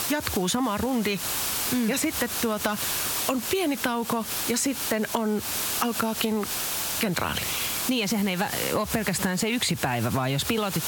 jatkuu sama rundi mm. ja sitten tuota, on pieni tauko ja sitten on, alkaakin kenraali. Niin ja sehän ei ole pelkästään se yksi päivä, vaan jos pilotit